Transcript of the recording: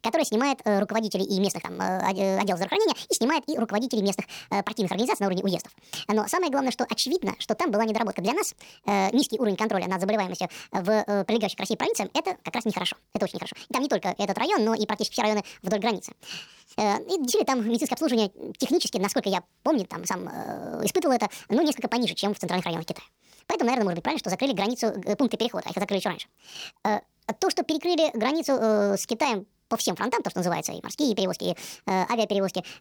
которая снимает руководителей и местных там, отделов здравоохранения, и снимает и руководителей местных партийных организаций на уровне уездов. Но самое главное, что очевидно, что та там была недоработка. Для нас низкий уровень контроля над заболеваемостью в прилегающих к России провинциям – это как раз нехорошо. Это очень нехорошо. И там не только этот район, но и практически все районы вдоль границы. И действительно там медицинское обслуживание технически, насколько я помню, там сам испытывал это, но ну, несколько пониже, чем в центральных районах Китая. Поэтому, наверное, может быть правильно, что закрыли границу, пункты перехода, а их закрыли еще раньше. То, что перекрыли границу с Китаем по всем фронтам, то, что называется и морские перевозки, и авиаперевозки,